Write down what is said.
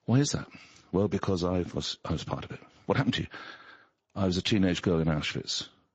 why is that? Well, because I was I was part of it. What happened to you? I was a teenage girl in Auschwitz.